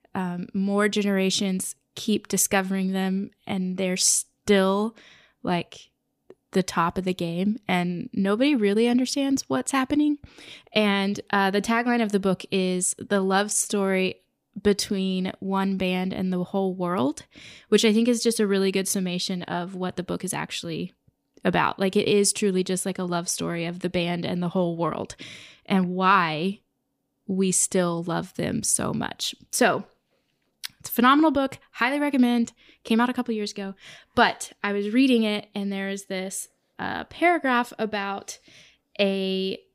um, more generations keep discovering them and they're still like the top of the game and nobody really understands what's happening and uh, the tagline of the book is the love story between one band and the whole world which i think is just a really good summation of what the book is actually about like it is truly just like a love story of the band and the whole world and why we still love them so much so it's a phenomenal book highly recommend came out a couple years ago but i was reading it and there is this uh, paragraph about a